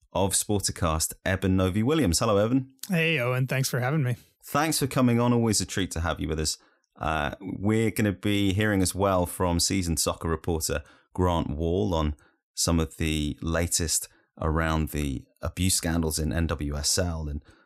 of SportaCast Evan Novi Williams. Hello, Evan. Hey Owen, thanks for having me. Thanks for coming on. Always a treat to have you with us. Uh, we're going to be hearing as well from seasoned soccer reporter grant wall on some of the latest around the abuse scandals in nwsl and